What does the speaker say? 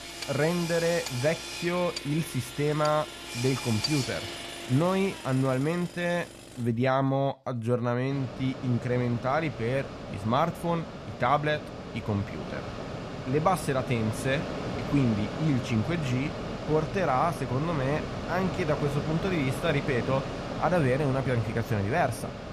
rendere vecchio il sistema del computer. Noi annualmente vediamo aggiornamenti incrementali per gli smartphone, i tablet, i computer. Le basse latenze e quindi il 5G porterà secondo me anche da questo punto di vista ripeto ad avere una pianificazione diversa